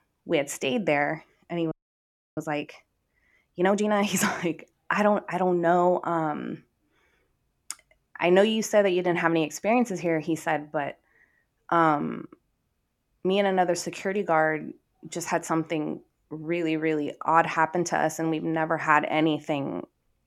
we had stayed there and he was like you know Gina he's like I don't I don't know um I know you said that you didn't have any experiences here he said but um me and another security guard just had something really, really odd happen to us, and we've never had anything